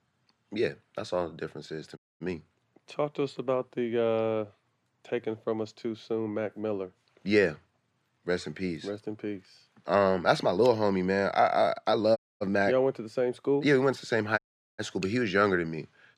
yeah, that's all the difference is to me. Talk to us about the uh, taking from us too soon, Mac Miller. Yeah, rest in peace. Rest in peace. Um, that's my little homie, man. I I I love Mac. Y'all went to the same school. Yeah, we went to the same high school, but he was younger than me.